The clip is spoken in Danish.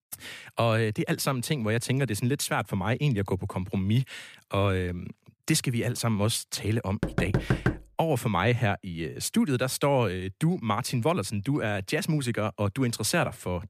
Og øh, det er alt sammen ting, hvor jeg tænker, det er sådan lidt svært for mig egentlig at gå på kompromis. Og øh, det skal vi alt sammen også tale om i dag over for mig her i øh, studiet, der står øh, du, Martin Wollersen. Du er jazzmusiker, og du interesserer dig for